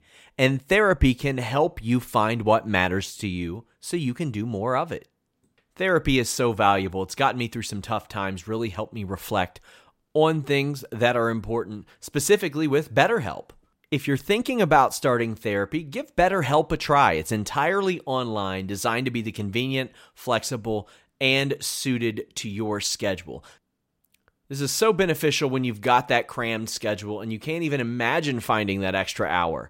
And therapy can help you find what matters to you so you can do more of it. Therapy is so valuable. It's gotten me through some tough times, really helped me reflect on things that are important specifically with betterhelp if you're thinking about starting therapy give betterhelp a try it's entirely online designed to be the convenient flexible and suited to your schedule this is so beneficial when you've got that crammed schedule and you can't even imagine finding that extra hour